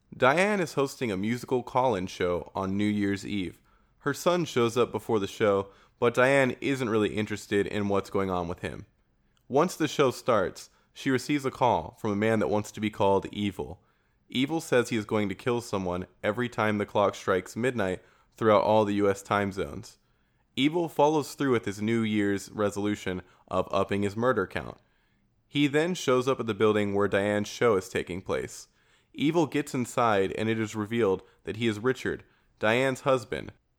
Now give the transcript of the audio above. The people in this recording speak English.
Diane is hosting a musical call in show on New Year's Eve. Her son shows up before the show, but Diane isn't really interested in what's going on with him. Once the show starts, she receives a call from a man that wants to be called evil. Evil says he is going to kill someone every time the clock strikes midnight throughout all the US time zones. Evil follows through with his New Year's resolution of upping his murder count. He then shows up at the building where Diane's show is taking place. Evil gets inside, and it is revealed that he is Richard, Diane's husband,